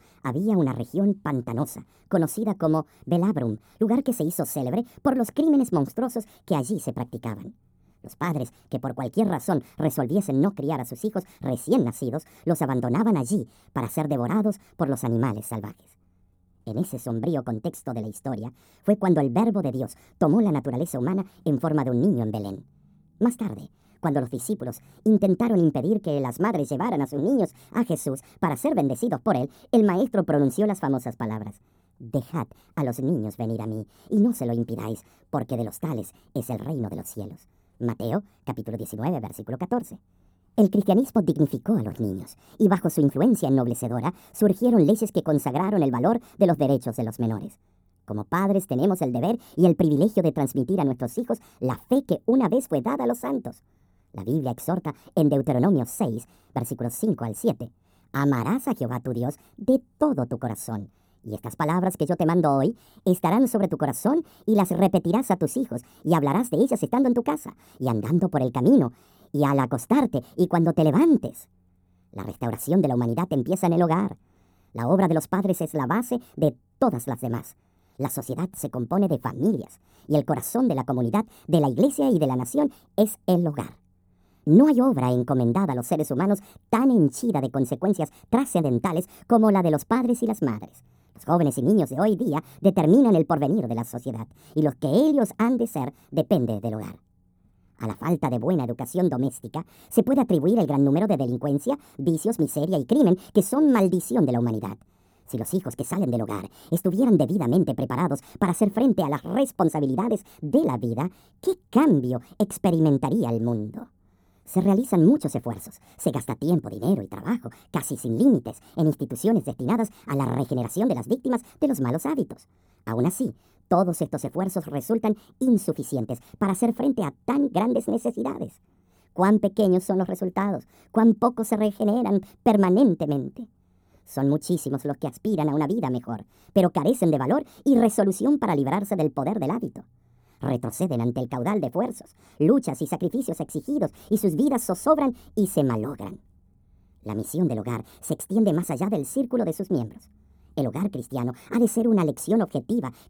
había una región pantanosa, conocida como Belabrum, lugar que se hizo célebre por los crímenes monstruosos que allí se practicaban. Los padres que por cualquier razón resolviesen no criar a sus hijos recién nacidos los abandonaban allí para ser devorados por los animales salvajes. En ese sombrío contexto de la historia fue cuando el Verbo de Dios tomó la naturaleza humana en forma de un niño en Belén. Más tarde, cuando los discípulos intentaron impedir que las madres llevaran a sus niños a Jesús para ser bendecidos por él, el maestro pronunció las famosas palabras, Dejad a los niños venir a mí y no se lo impidáis, porque de los tales es el reino de los cielos. Mateo capítulo 19, versículo 14. El cristianismo dignificó a los niños y bajo su influencia ennoblecedora surgieron leyes que consagraron el valor de los derechos de los menores. Como padres tenemos el deber y el privilegio de transmitir a nuestros hijos la fe que una vez fue dada a los santos. La Biblia exhorta en Deuteronomio 6, versículos 5 al 7: Amarás a Jehová tu Dios de todo tu corazón. Y estas palabras que yo te mando hoy estarán sobre tu corazón y las repetirás a tus hijos y hablarás de ellas estando en tu casa y andando por el camino y al acostarte y cuando te levantes. La restauración de la humanidad empieza en el hogar. La obra de los padres es la base de todas las demás. La sociedad se compone de familias y el corazón de la comunidad, de la Iglesia y de la nación es el hogar. No hay obra encomendada a los seres humanos tan henchida de consecuencias trascendentales como la de los padres y las madres. Los jóvenes y niños de hoy día determinan el porvenir de la sociedad y lo que ellos han de ser depende del hogar. A la falta de buena educación doméstica se puede atribuir el gran número de delincuencia, vicios, miseria y crimen que son maldición de la humanidad. Si los hijos que salen del hogar estuvieran debidamente preparados para hacer frente a las responsabilidades de la vida, ¿qué cambio experimentaría el mundo? Se realizan muchos esfuerzos, se gasta tiempo, dinero y trabajo casi sin límites en instituciones destinadas a la regeneración de las víctimas de los malos hábitos. Aún así, todos estos esfuerzos resultan insuficientes para hacer frente a tan grandes necesidades. Cuán pequeños son los resultados, cuán pocos se regeneran permanentemente. Son muchísimos los que aspiran a una vida mejor, pero carecen de valor y resolución para librarse del poder del hábito. Retroceden ante el caudal de esfuerzos, luchas y sacrificios exigidos y sus vidas zozobran y se malogran. La misión del hogar se extiende más allá del círculo de sus miembros. El hogar cristiano ha de ser una lección objetiva